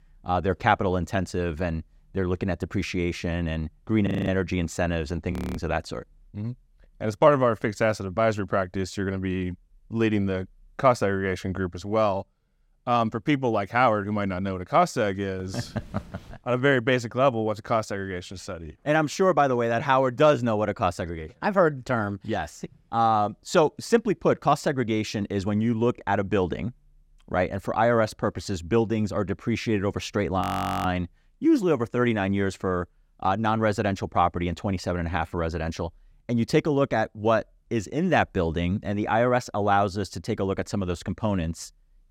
Uh, they're capital intensive and they're looking at depreciation and green energy incentives and things of that sort mm-hmm. and as part of our fixed asset advisory practice you're going to be leading the cost segregation group as well um, for people like howard who might not know what a cost seg is on a very basic level what's a cost segregation study and i'm sure by the way that howard does know what a cost segregation is. i've heard the term yes uh, so simply put cost segregation is when you look at a building right? And for IRS purposes, buildings are depreciated over straight line, usually over 39 years for uh, non-residential property and 27 and a half for residential. And you take a look at what is in that building, and the IRS allows us to take a look at some of those components,